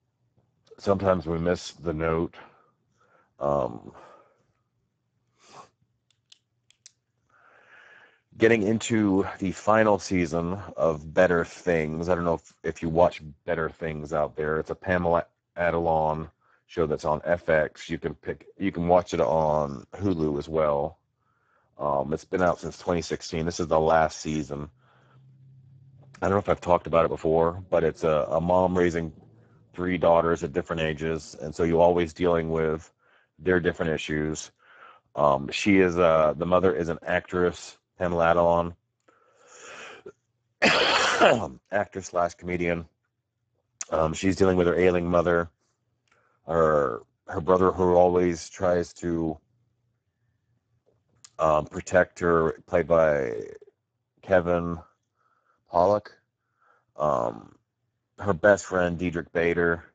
Sometimes we miss the note. Um, getting into the final season of Better Things. I don't know if, if you watch Better Things out there. It's a Pamela Adelon show that's on FX, you can pick, you can watch it on Hulu as well, um, it's been out since 2016, this is the last season, I don't know if I've talked about it before, but it's a, a mom raising three daughters at different ages, and so you're always dealing with their different issues, um, she is, uh, the mother is an actress, Pamela Adlon, actress slash comedian, um, she's dealing with her ailing mother. Her, her brother who always tries to um, protect her played by kevin pollock um, her best friend diedrich bader